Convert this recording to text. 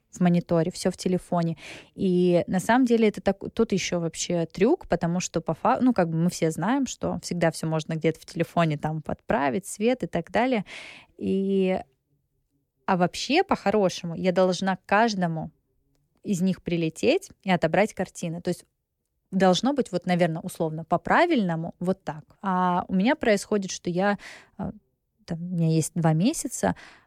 в мониторе, все в телефоне, и на самом деле это так тут еще вообще трюк, потому что по факту... ну как бы мы все знаем, что всегда все можно где-то в телефоне там подправить свет и так далее, и а вообще по хорошему я должна к каждому из них прилететь и отобрать картины, то есть должно быть вот, наверное, условно по правильному вот так. А у меня происходит, что я, там, у меня есть два месяца,